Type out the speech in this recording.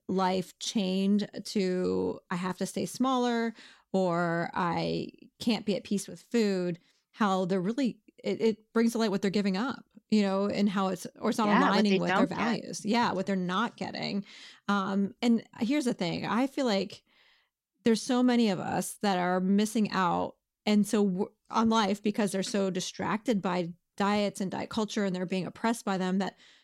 life chained to I have to stay smaller, or I can't be at peace with food. How they're really it, it brings to light what they're giving up, you know, and how it's or it's not yeah, aligning with their values. Get. Yeah, what they're not getting. Um, And here's the thing: I feel like there's so many of us that are missing out, and so on life because they're so distracted by diets and diet culture, and they're being oppressed by them that.